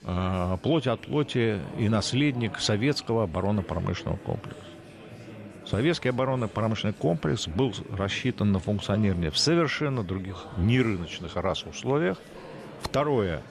плоть от плоти и наследник советского оборонно-промышленного комплекса. Советский оборонно-промышленный комплекс был рассчитан на функционирование в совершенно других нерыночных раз условиях. Второе,